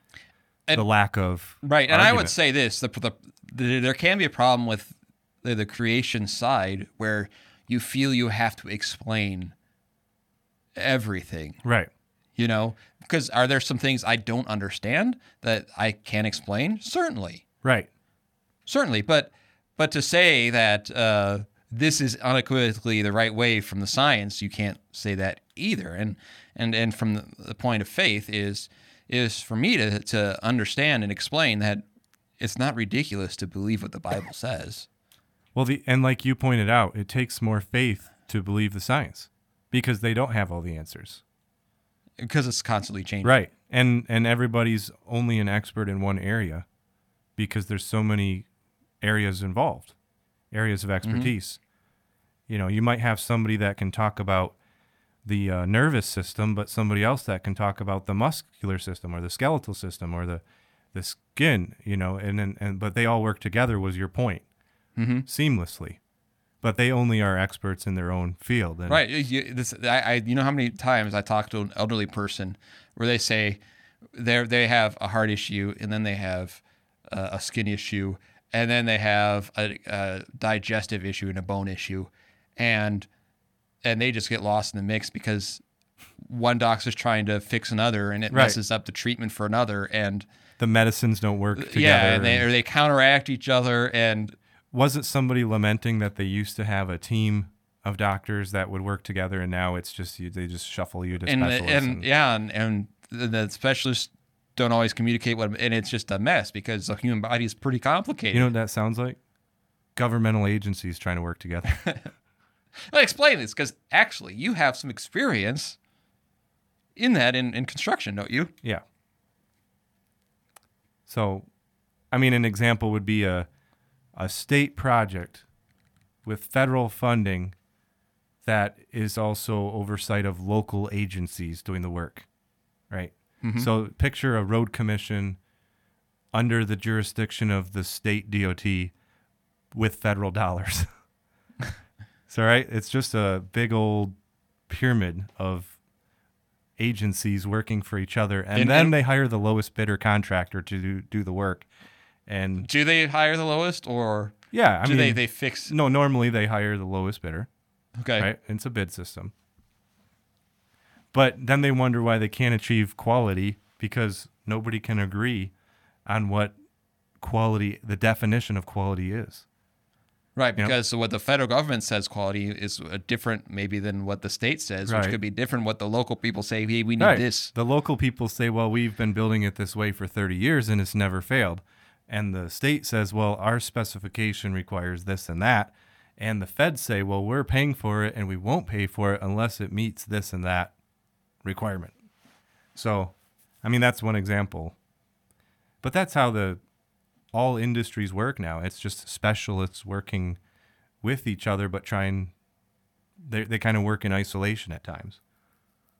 The lack of right, and I would say this: the the, the, there can be a problem with the, the creation side where you feel you have to explain everything, right? You know, because are there some things I don't understand that I can't explain? Certainly, right? Certainly, but but to say that uh, this is unequivocally the right way from the science, you can't say that either, and and and from the point of faith, is is for me to, to understand and explain that it's not ridiculous to believe what the bible says. Well, the and like you pointed out, it takes more faith to believe the science because they don't have all the answers. Because it's constantly changing. Right. And and everybody's only an expert in one area because there's so many areas involved. Areas of expertise. Mm-hmm. You know, you might have somebody that can talk about the uh, nervous system, but somebody else that can talk about the muscular system or the skeletal system or the, the skin, you know, and then and, and but they all work together. Was your point mm-hmm. seamlessly, but they only are experts in their own field and right. You, this, I, I, you know how many times I talk to an elderly person where they say, they're, they have a heart issue and then they have uh, a skin issue and then they have a, a digestive issue and a bone issue and. And they just get lost in the mix because one doctor is trying to fix another, and it right. messes up the treatment for another. And the medicines don't work together, th- yeah, and and they, or they counteract each other. And wasn't somebody lamenting that they used to have a team of doctors that would work together, and now it's just you, they just shuffle you. to And, specialists the, and, and yeah, and, and the specialists don't always communicate, what, and it's just a mess because the human body is pretty complicated. You know what that sounds like? Governmental agencies trying to work together. Well, explain this because actually you have some experience in that in, in construction, don't you? Yeah. So I mean an example would be a a state project with federal funding that is also oversight of local agencies doing the work. Right. Mm-hmm. So picture a road commission under the jurisdiction of the state DOT with federal dollars. So right, it's just a big old pyramid of agencies working for each other, and bid- then they hire the lowest bidder contractor to do, do the work. And do they hire the lowest or? Yeah, I do mean, they, they fix. No, normally they hire the lowest bidder. Okay, right? and it's a bid system. But then they wonder why they can't achieve quality because nobody can agree on what quality, the definition of quality, is. Right. Because yep. what the federal government says quality is a different maybe than what the state says, right. which could be different. What the local people say, hey, we need right. this. The local people say, well, we've been building it this way for 30 years and it's never failed. And the state says, well, our specification requires this and that. And the feds say, well, we're paying for it and we won't pay for it unless it meets this and that requirement. So, I mean, that's one example. But that's how the. All industries work now. It's just specialists working with each other, but trying they they kind of work in isolation at times.